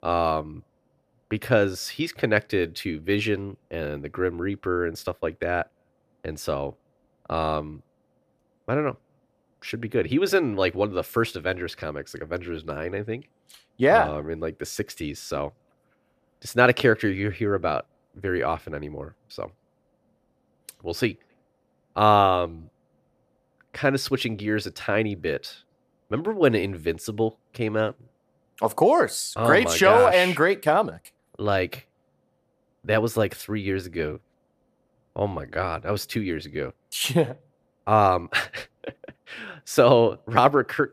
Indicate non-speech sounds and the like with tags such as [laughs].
Um because he's connected to Vision and the Grim Reaper and stuff like that. And so um I don't know, should be good. He was in like one of the first Avengers comics, like Avengers 9, I think. Yeah. Um, in like the 60s, so it's not a character you hear about very often anymore. So, we'll see. Um Kind of switching gears a tiny bit. Remember when Invincible came out? Of course. Great oh show gosh. and great comic. Like, that was like three years ago. Oh my God. That was two years ago. Yeah. Um, [laughs] so, Robert